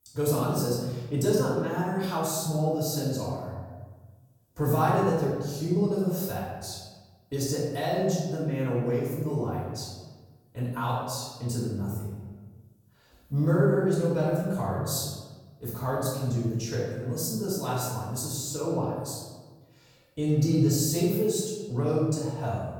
goes on and says it does not matter how small the sins are provided that their cumulative effect is to edge the man away from the light and out into the nothing. Murder is no better than cards if cards can do the trick. And then listen to this last line. This is so wise. Indeed, the safest road to hell